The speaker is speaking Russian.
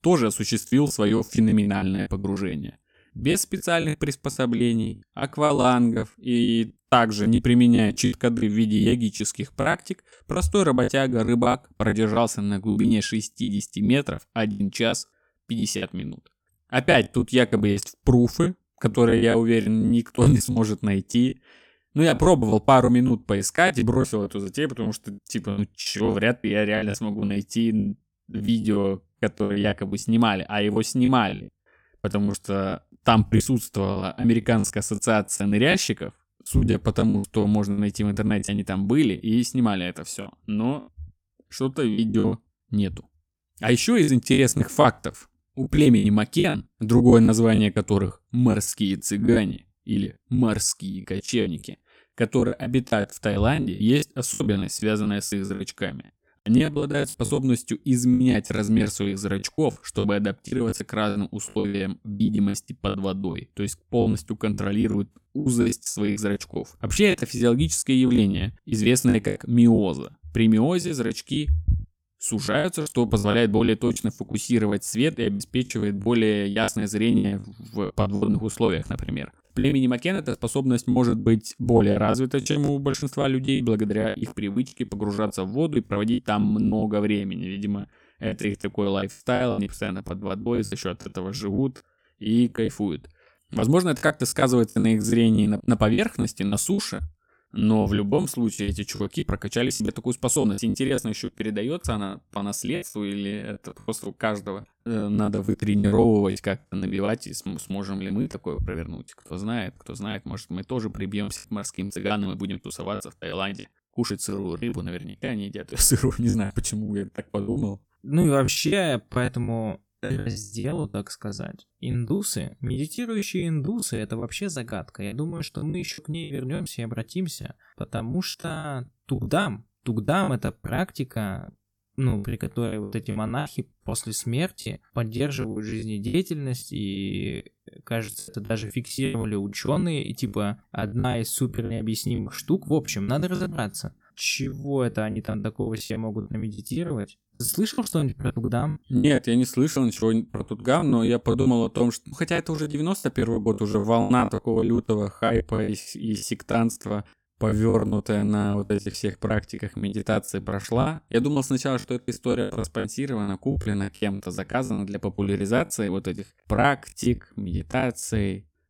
тоже осуществил свое феноменальное погружение. Без специальных приспособлений, аквалангов и также не применяя читкады в виде ягических практик, простой работяга-рыбак продержался на глубине 60 метров 1 час 50 минут. Опять тут якобы есть пруфы, которые, я уверен, никто не сможет найти. Но я пробовал пару минут поискать и бросил эту затею, потому что, типа, ну чё, вряд ли я реально смогу найти видео, которое якобы снимали, а его снимали, потому что там присутствовала Американская ассоциация ныряльщиков, судя по тому, что можно найти в интернете, они там были и снимали это все, но что-то видео нету. А еще из интересных фактов, у племени Макен, другое название которых морские цыгане или морские кочевники, которые обитают в Таиланде, есть особенность, связанная с их зрачками. Они обладают способностью изменять размер своих зрачков, чтобы адаптироваться к разным условиям видимости под водой, то есть полностью контролируют узость своих зрачков. Вообще это физиологическое явление, известное как миоза. При миозе зрачки сужаются, что позволяет более точно фокусировать свет и обеспечивает более ясное зрение в подводных условиях, например. В племени Маккен эта способность может быть более развита, чем у большинства людей, благодаря их привычке погружаться в воду и проводить там много времени. Видимо, это их такой лайфстайл, они постоянно под водой, за счет этого живут и кайфуют. Возможно, это как-то сказывается на их зрении на поверхности, на суше, но в любом случае эти чуваки прокачали себе такую способность. Интересно, еще передается она по наследству или это просто у каждого надо вытренировывать, как-то набивать, и сможем ли мы такое провернуть. Кто знает, кто знает, может мы тоже прибьемся к морским цыганам и будем тусоваться в Таиланде, кушать сырую рыбу. Наверняка они едят ее сырую, не знаю, почему я так подумал. Ну и вообще, поэтому разделу, так сказать. Индусы, медитирующие индусы, это вообще загадка. Я думаю, что мы еще к ней вернемся и обратимся, потому что тукдам, тукдам это практика, ну, при которой вот эти монахи после смерти поддерживают жизнедеятельность, и, кажется, это даже фиксировали ученые и, типа, одна из супер необъяснимых штук. В общем, надо разобраться, чего это они там такого себе могут намедитировать. Слышал что-нибудь про Тугдам? Нет, я не слышал ничего про Тугдам, но я подумал о том, что... Ну, хотя это уже 91 год, уже волна такого лютого хайпа и, и сектанства повернутая на вот этих всех практиках медитации, прошла. Я думал сначала, что эта история проспонсирована, куплена кем-то, заказана для популяризации вот этих практик, медитаций.